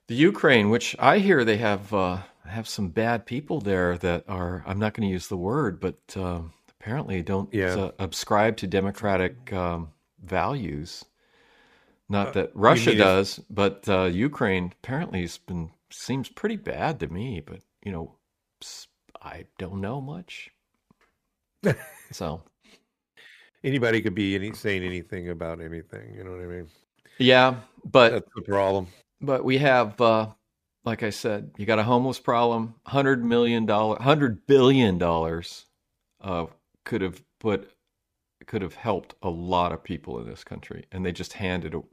the Ukraine, which I hear they have uh, have some bad people there that are. I am not going to use the word, but uh, apparently don't subscribe yeah. uh, to democratic um, values. Not uh, that Russia does, to- but uh, Ukraine apparently has been, seems pretty bad to me. But you know. I don't know much. So anybody could be any saying anything about anything, you know what I mean? Yeah, but that's the problem. But we have uh like I said, you got a homeless problem, 100 million dollar, 100 billion dollars uh could have put could have helped a lot of people in this country and they just handed they yeah.